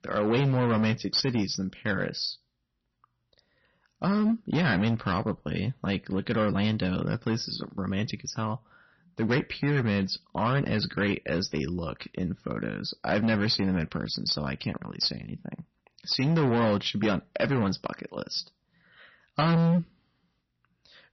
there are way more romantic cities than Paris. Um yeah, I mean probably. Like look at Orlando. That place is romantic as hell. The Great Pyramids aren't as great as they look in photos. I've never seen them in person, so I can't really say anything. Seeing the world should be on everyone's bucket list. Um.